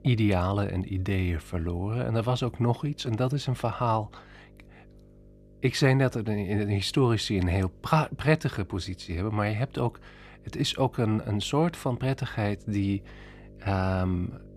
idealen en ideeën verloren. En er was ook nog iets, en dat is een verhaal, ik zei net dat historici een heel pra- prettige positie hebben, maar je hebt ook, het is ook een, een soort van prettigheid die, um,